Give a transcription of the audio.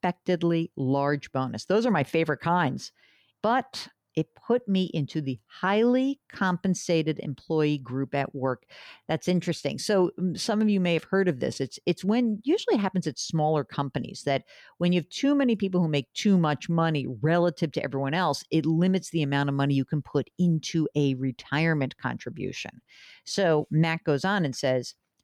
large bonus. Those are my favorite kinds. But. It put me into the highly compensated employee group at work. That's interesting. So some of you may have heard of this. It's it's when usually happens at smaller companies that when you have too many people who make too much money relative to everyone else, it limits the amount of money you can put into a retirement contribution. So Matt goes on and says,